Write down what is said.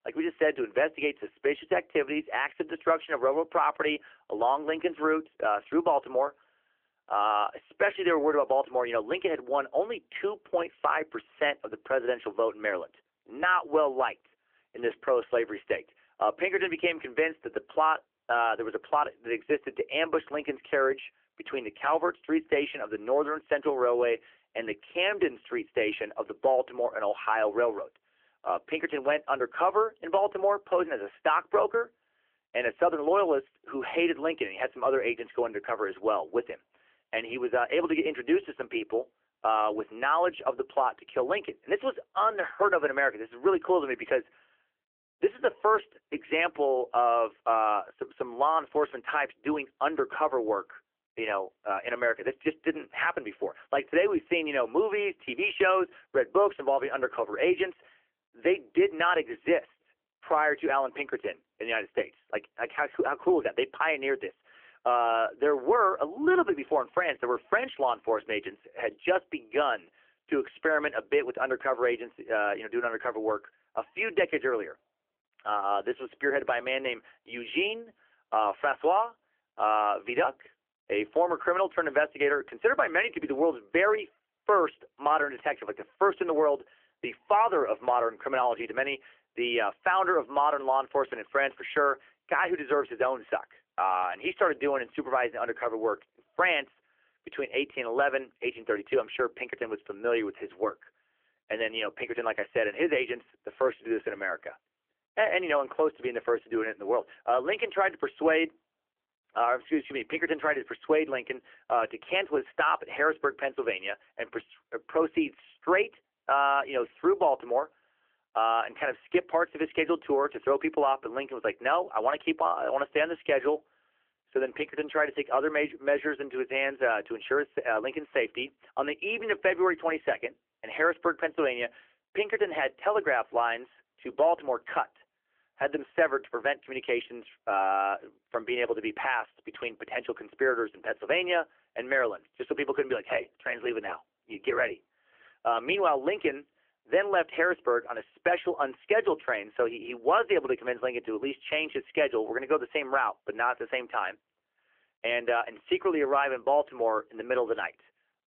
like we just said, to investigate suspicious activities, acts of destruction of railroad property along lincoln's route uh, through baltimore. Uh, especially they were worried about baltimore. you know, lincoln had won only 2.5% of the presidential vote in maryland. not well liked in this pro-slavery state. Uh, pinkerton became convinced that the plot, uh, there was a plot that existed to ambush lincoln's carriage. Between the Calvert Street Station of the Northern Central Railway and the Camden Street Station of the Baltimore and Ohio Railroad. Uh, Pinkerton went undercover in Baltimore, posing as a stockbroker and a Southern loyalist who hated Lincoln. And he had some other agents go undercover as well with him. And he was uh, able to get introduced to some people uh, with knowledge of the plot to kill Lincoln. And this was unheard of in America. This is really cool to me because this is the first example of uh, some, some law enforcement types doing undercover work you know, uh, in America. This just didn't happen before. Like today we've seen, you know, movies, TV shows, read books involving undercover agents. They did not exist prior to Alan Pinkerton in the United States. Like, like how, how cool is that? They pioneered this. Uh, there were a little bit before in France, there were French law enforcement agents had just begun to experiment a bit with undercover agents, uh, you know, doing undercover work a few decades earlier. Uh, this was spearheaded by a man named Eugene uh, François uh, Vidocq. A former criminal turned investigator, considered by many to be the world's very first modern detective, like the first in the world, the father of modern criminology to many, the uh, founder of modern law enforcement in France, for sure, guy who deserves his own suck. Uh, and he started doing and supervising the undercover work in France between 1811, 1832. I'm sure Pinkerton was familiar with his work. And then, you know, Pinkerton, like I said, and his agents, the first to do this in America. And, and you know, and close to being the first to doing it in the world. Uh, Lincoln tried to persuade. Uh, excuse, excuse me Pinkerton tried to persuade Lincoln uh, to cancel his stop at Harrisburg, Pennsylvania and pers- proceed straight uh, you know through Baltimore uh, and kind of skip parts of his scheduled tour to throw people off but Lincoln was like, no I want to keep on I want to stay on the schedule so then Pinkerton tried to take other me- measures into his hands uh, to ensure his, uh, Lincoln's safety on the evening of February 22nd in Harrisburg, Pennsylvania, Pinkerton had telegraph lines to Baltimore cut had them severed to prevent communications uh, from being able to be passed between potential conspirators in Pennsylvania and Maryland, just so people couldn't be like, hey, the train's leaving now, you get ready. Uh, meanwhile, Lincoln then left Harrisburg on a special unscheduled train. So he, he was able to convince Lincoln to at least change his schedule. We're going to go the same route, but not at the same time and, uh, and secretly arrive in Baltimore in the middle of the night.